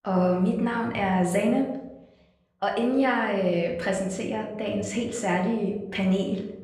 Og mit navn er Zainab. Og inden jeg præsenterer dagens helt særlige panel,